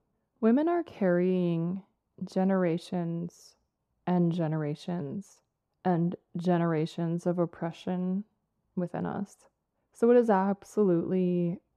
women are carrying generations and generations. And generations of oppression within us. So it is absolutely